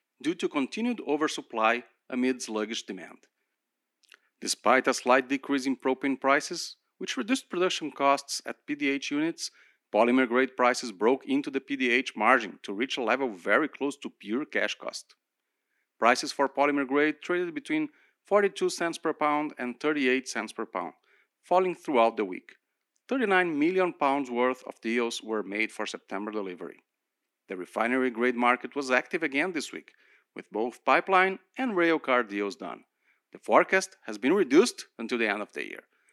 due to continued oversupply amid sluggish demand. Despite a slight decrease in propane prices, which reduced production costs at PDH units, polymer grade prices broke into the PDH margin to reach a level very close to pure cash cost. Prices for polymer grade traded between 42 cents per pound and 38 cents per pound, falling throughout the week. 39 million pounds worth of deals were made for September delivery. The refinery grade market was active again this week, with both pipeline and rail car deals done. The forecast has been reduced until the end of the year.